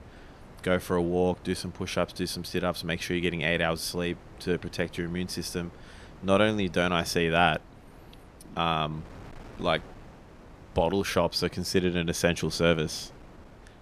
Go for a walk, do some push-ups, do some sit-ups, make sure you're getting 8 hours of sleep to protect your immune system. Not only don't I see that um like bottle shops are considered an essential service.